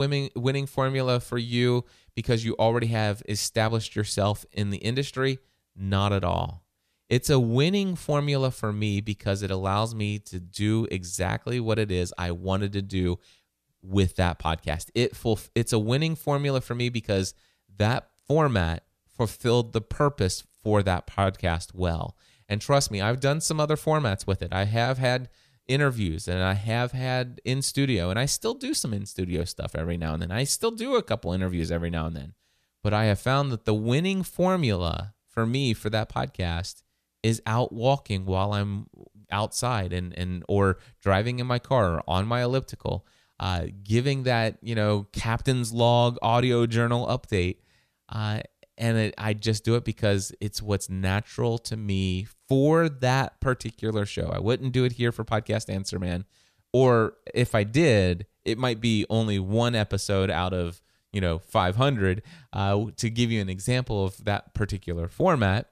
winning formula for you because you already have established yourself in the industry? Not at all. It's a winning formula for me because it allows me to do exactly what it is I wanted to do with that podcast. It's a winning formula for me because that format fulfilled the purpose for that podcast well. And trust me, I've done some other formats with it. I have had interviews and I have had in studio and I still do some in studio stuff every now and then. I still do a couple interviews every now and then. But I have found that the winning formula for me for that podcast is out walking while I'm outside and and or driving in my car or on my elliptical, uh, giving that, you know, Captain's Log audio journal update. Uh and it, i just do it because it's what's natural to me for that particular show i wouldn't do it here for podcast answer man or if i did it might be only one episode out of you know 500 uh, to give you an example of that particular format